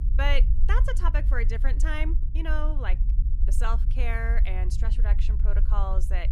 But that's a topic for a different time, you know, like the self care and stress reduction protocols that